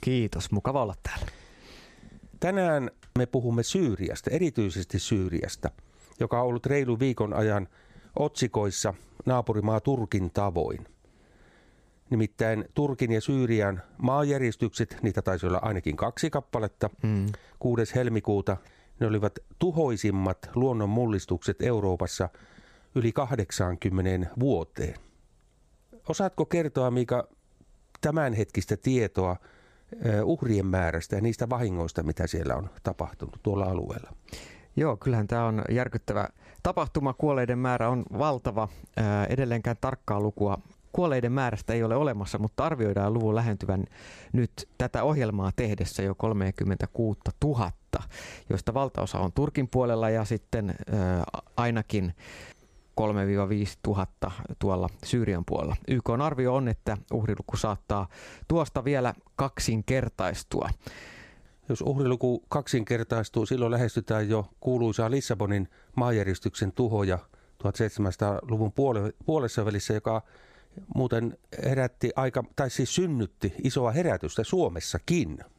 Kiitos, mukava olla täällä. Tänään me puhumme Syyriasta, erityisesti Syyriasta joka on ollut reilu viikon ajan otsikoissa naapurimaa Turkin tavoin. Nimittäin Turkin ja Syyrian maajäristykset, niitä taisi olla ainakin kaksi kappaletta, mm. 6. helmikuuta, ne olivat tuhoisimmat luonnonmullistukset Euroopassa yli 80 vuoteen. Osaatko kertoa, mikä tämänhetkistä tietoa uhrien määrästä ja niistä vahingoista, mitä siellä on tapahtunut tuolla alueella? Joo, kyllähän tämä on järkyttävä tapahtuma. Kuoleiden määrä on valtava. Edelleenkään tarkkaa lukua kuoleiden määrästä ei ole olemassa, mutta arvioidaan luvun lähentyvän nyt tätä ohjelmaa tehdessä jo 36 000, joista valtaosa on Turkin puolella ja sitten ainakin 3 5000 tuolla Syyrian puolella. YK arvio on, että uhriluku saattaa tuosta vielä kaksinkertaistua. Jos uhri luku kaksinkertaistuu, silloin lähestytään jo kuuluisaa Lissabonin maajärjestyksen tuhoja 1700-luvun puole- puolessa välissä, joka muuten herätti aika, tai siis synnytti isoa herätystä Suomessakin, mm.